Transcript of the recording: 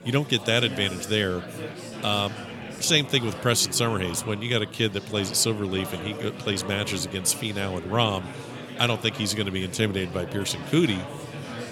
you don't get that advantage there. Um, same thing with Preston Summerhaze. When you got a kid that plays at Silverleaf and he go, plays matches against Finau and Rom. I don't think he's going to be intimidated by Pearson Cootie.